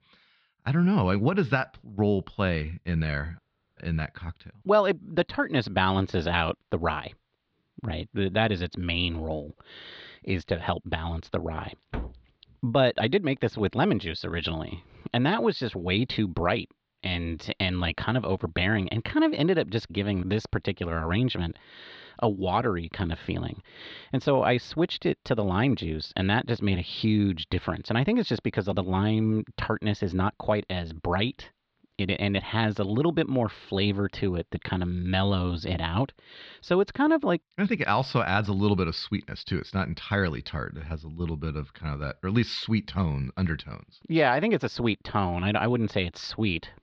don't know—what does that role play in there, in that cocktail? Well, it, the tartness balances out the rye, right? That is its main role, is to help balance the rye. But I did make this with lemon juice originally, and that was just way too bright and and like kind of overbearing, and kind of ended up just giving this particular arrangement a watery kind of feeling. And so I switched it to the lime juice and that just made a huge difference. And I think it's just because of the lime tartness is not quite as bright it, and it has a little bit more flavor to it that kind of mellows it out, so it's kind of like I think it also adds a little bit of sweetness too. It's not entirely tart; it has a little bit of kind of that, or at least sweet tone undertones. Yeah, I think it's a sweet tone. I, I wouldn't say it's sweet,